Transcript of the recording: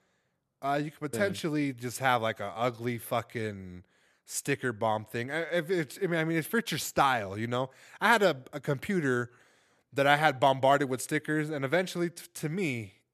uh, you can potentially just have like a ugly fucking sticker bomb thing I, if it's i mean i mean it's for your style you know i had a, a computer that i had bombarded with stickers and eventually t- to me